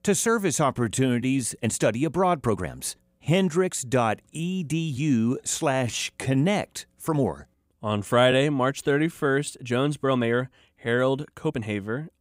to service opportunities and study abroad programs. Hendrix.edu slash connect for more. On Friday, March 31st, Jonesboro Mayor Harold Copenhaver